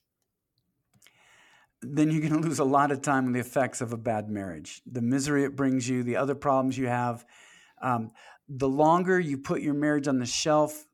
then you're going to lose a lot of time in the effects of a bad marriage the misery it brings you the other problems you have um, the longer you put your marriage on the shelf